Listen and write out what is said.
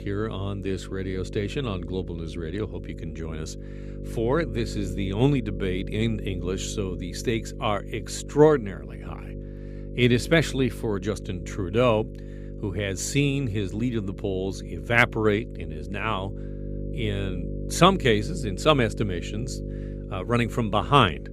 here on this radio station on Global News Radio. Hope you can join us. For it. this is the only debate in English, so the stakes are extraordinarily high, and especially for Justin Trudeau who has seen his lead in the polls evaporate and is now in some cases in some estimations uh, running from behind